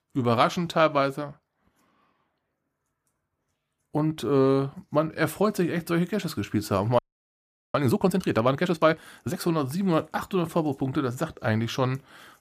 Überraschend teilweise. Und äh, man erfreut sich echt, solche Caches gespielt zu haben. Vor allen so konzentriert. Da waren Caches bei 600, 700, 800 Vorbruchpunkte. Das sagt eigentlich schon